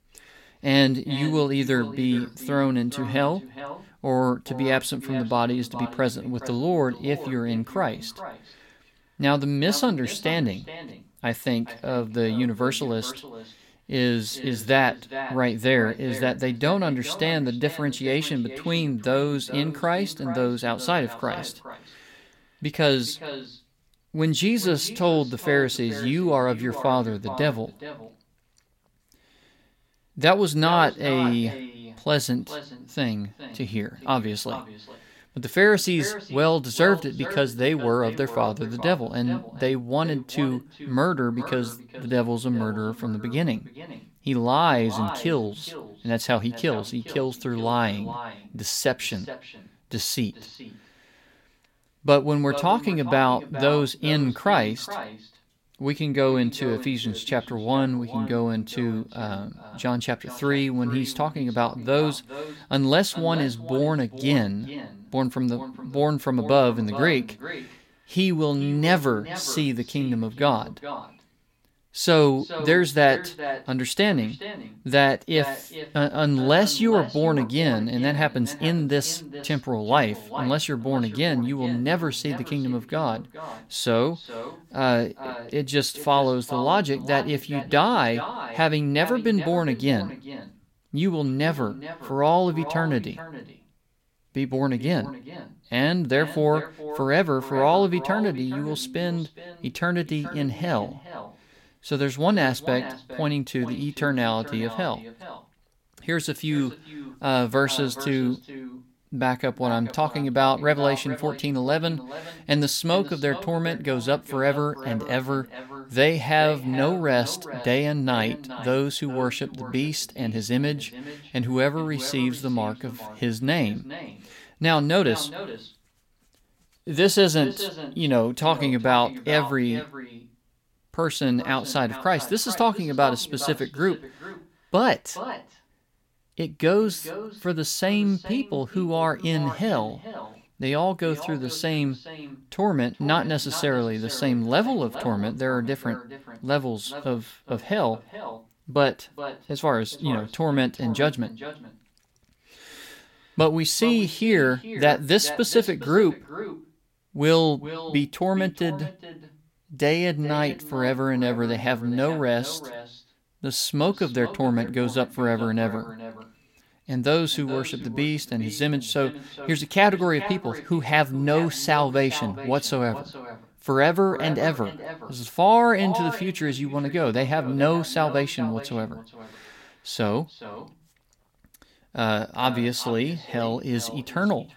and you will either be thrown into hell. Or to be absent from the body is to be present with the Lord if you're in Christ. Now, the misunderstanding, I think, of the universalist is, is that right there, is that they don't understand the differentiation between those in Christ and those outside of Christ. Because when Jesus told the Pharisees, You are of your father, the devil, that was not a pleasant thing to hear, obviously. but the pharisees well deserved it because they were of their father the devil and they wanted to murder because the devil's a murderer from the beginning. he lies and kills and that's how he kills. he kills through lying, deception, deceit. but when we're talking about those in christ. We can go into Ephesians chapter one. We can go into uh, John chapter three when he's talking about those, unless one is born again, born from the born from above in the Greek, he will never see the kingdom of God. So there's that understanding that if uh, unless you are born again, and that happens in this temporal life, unless you're born again, you will never see the kingdom of God. So. Uh, it just follows the logic that if you die having never been born again, you will never, for all of eternity, be born again. And therefore, forever, for all of eternity, you will spend eternity in hell. So there's one aspect pointing to the eternality of hell. Here's a few uh, verses to. Back up what I'm talking about. Revelation 14 11. And the smoke of their torment goes up forever and ever. They have no rest day and night, those who worship the beast and his image, and whoever receives the mark of his name. Now, notice, this isn't, you know, talking about every person outside of Christ. This is talking about a specific group, but it goes. For the same people who are in hell, they all go through the same torment, not necessarily the same level of torment, there are different levels of, of hell, but as far as you know, torment and judgment. But we see here that this specific group will be tormented day and night forever and ever. They have no rest. The smoke of their torment goes up forever and ever. And those who worship the beast and his image. So here's a category of people who have no salvation whatsoever, forever and ever, as far into the future as you want to go. They have no salvation whatsoever. So uh, obviously, hell is eternal,